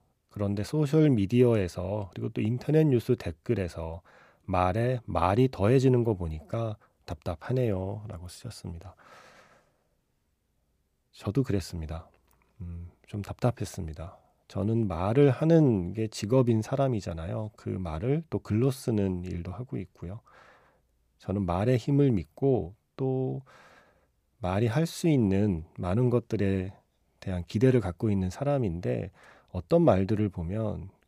그런데 소셜미디어에서, 그리고 또 인터넷 뉴스 댓글에서 말에 말이 더해지는 거 보니까 답답하네요. 라고 쓰셨습니다. 저도 그랬습니다. 음, 좀 답답했습니다. 저는 말을 하는 게 직업인 사람이잖아요. 그 말을 또 글로 쓰는 일도 하고 있고요. 저는 말의 힘을 믿고 또 말이 할수 있는 많은 것들에 대한 기대를 갖고 있는 사람인데 어떤 말들을 보면